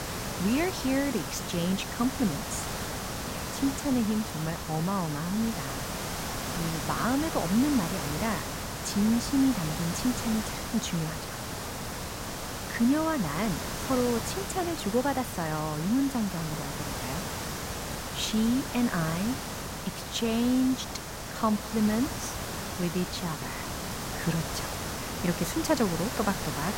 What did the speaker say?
We are here to exchange compliments. 네, 칭찬의 힘 정말 어마어마합니다. 이, 마음에도 없는 말이 아니라, 진심이 담긴 칭찬이 참 중요하죠. 그녀와 난 서로 칭찬을 주고받았어요. 이 문장도 한번 만들어 볼까요? She and I exchanged compliments with each other. 그렇죠. 이렇게 순차적으로 또박또박